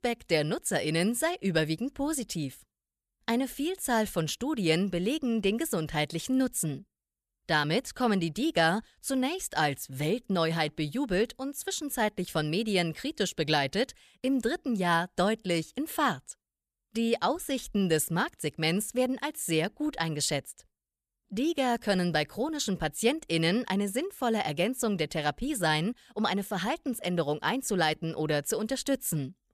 der Nutzerinnen sei überwiegend positiv. Eine Vielzahl von Studien belegen den gesundheitlichen Nutzen. Damit kommen die DIGA, zunächst als Weltneuheit bejubelt und zwischenzeitlich von Medien kritisch begleitet, im dritten Jahr deutlich in Fahrt. Die Aussichten des Marktsegments werden als sehr gut eingeschätzt. DIGA können bei chronischen PatientInnen eine sinnvolle Ergänzung der Therapie sein, um eine Verhaltensänderung einzuleiten oder zu unterstützen.